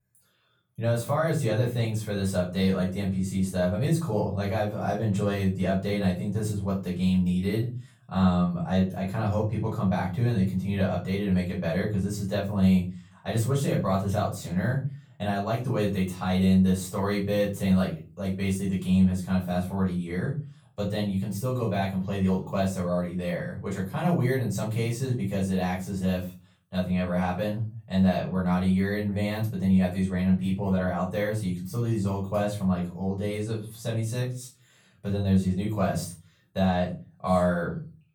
you know as far as the other things for this update like the npc stuff i mean it's cool like i've i've enjoyed the update and i think this is what the game needed Um, i, I kind of hope people come back to it and they continue to update it and make it better because this is definitely i just wish they had brought this out sooner and I like the way that they tied in this story bit saying like like basically the game has kind of fast forward a year, but then you can still go back and play the old quests that were already there, which are kind of weird in some cases because it acts as if nothing ever happened and that we're not a year in advance, but then you have these random people that are out there. So you can still do these old quests from like old days of seventy-six, but then there's these new quests that are